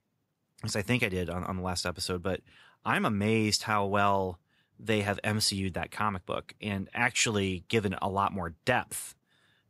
as I think I did on, on the last episode but i'm amazed how well they have mcu'd that comic book and actually given a lot more depth